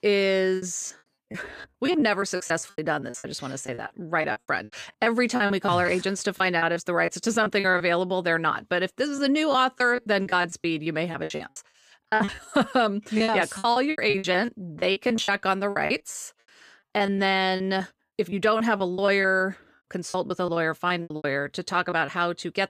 is, we have never successfully done this. I just want to say that right up front. Every time we call our agents to find out if the rights to something are available, they're not. But if this is a new author, then Godspeed, you may have a chance. yes. Yeah, call your agent. They can check on the rights. And then if you don't have a lawyer, consult with a lawyer, find a lawyer to talk about how to